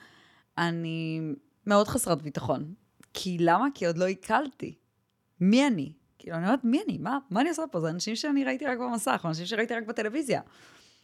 אני מאוד חסרת ביטחון. כי למה? כי עוד לא עיכלתי. מי אני? כאילו, אני אומרת, מי אני? מה? מה אני עושה פה? זה אנשים שאני ראיתי רק במסך, אנשים שראיתי רק בטלוויזיה.